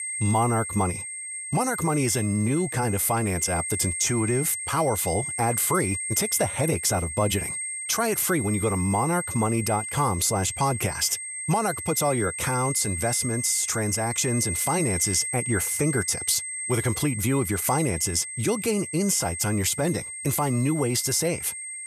Monarch Money. Monarch Money is a new kind of finance app that's intuitive, powerful, ad-free, and takes the headaches out of budgeting. Try it free when you go to monarchmoney.com/podcast. Monarch puts all your accounts, investments, transactions, and finances at your fingertips with a complete view of your finances you'll gain insights on your spending and find new ways to save